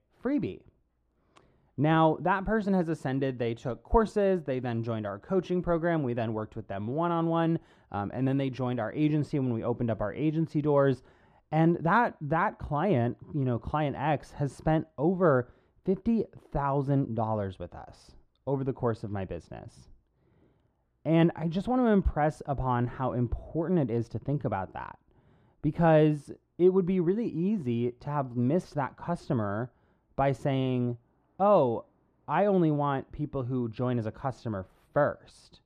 freebie. Now, that person has ascended. they took courses, they then joined our coaching program. We then worked with them one on one, and then they joined our agency when we opened up our agency doors and that that client, you know, client X, has spent over fifty thousand dollars with us over the course of my business and I just want to impress upon how important it is to think about that because it would be really easy to have missed that customer by saying. Oh, I only want people who join as a customer first,